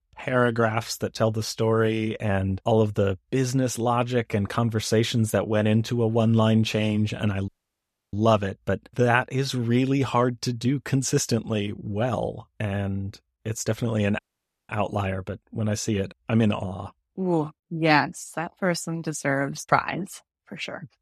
paragraphs that tell the story and all of the business logic and conversations that went into a one-line change, and I love it. But that is really hard to do consistently well, and it's definitely an outlier. But when I see it, I'm in awe. Oh, yes, that person deserves prize. For